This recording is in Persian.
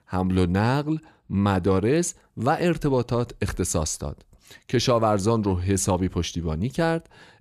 حمل و نقل، مدارس و ارتباطات اختصاص داد. کشاورزان رو حسابی پشتیبانی کرد،